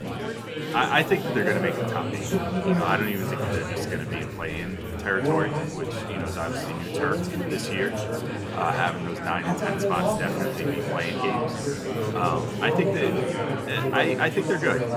i, I think that they're going to make the top eight you know i don't even think that they're just going to be in play in territory which you know is obviously new turf this year uh having those nine and ten spots definitely be playing games um i think that i i think they're good